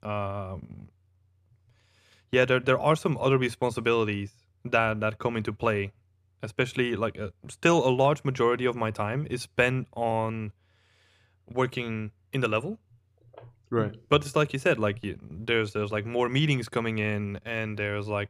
yeah, there there are some other responsibilities that, that come into play. Especially like a, still a large majority of my time is spent on working in the level. right. But it's like you said, like you, there's there's like more meetings coming in and there's